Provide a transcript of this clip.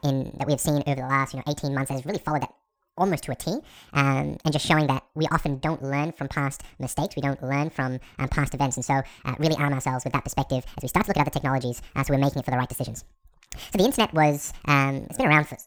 in, that we have seen over the last you know, 18 months that has really followed that almost to a T, um, and just showing that we often don't learn from past mistakes. we don't learn from um, past events. and so uh, really arm ourselves with that perspective as we start to look at other technologies uh, so we're making it for the right decisions. So the internet was, um, it's been around for s-